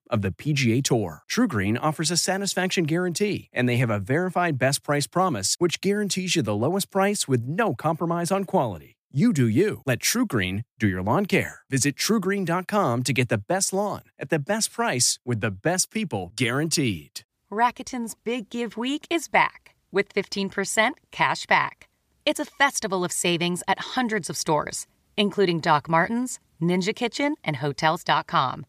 of the PGA Tour. True green offers a satisfaction guarantee, and they have a verified best price promise, which guarantees you the lowest price with no compromise on quality. You do you. Let TrueGreen do your lawn care. Visit truegreen.com to get the best lawn at the best price with the best people guaranteed. Rakuten's Big Give Week is back with 15% cash back. It's a festival of savings at hundreds of stores, including Doc Martens, Ninja Kitchen, and Hotels.com.